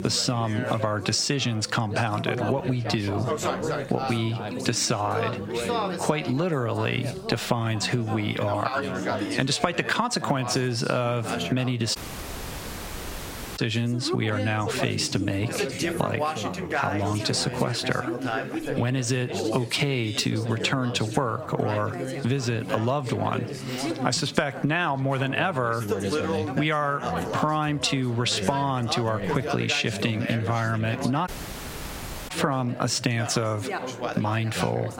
the sum of our decisions compounded, what we do, what we decide. Quite literally defines who we are. And despite the consequences of many decisions we are now faced to make, like how long to sequester, when is it okay to return to work or visit a loved one, I suspect now more than ever, we are primed to respond to our quickly shifting environment, not from a stance of mindful.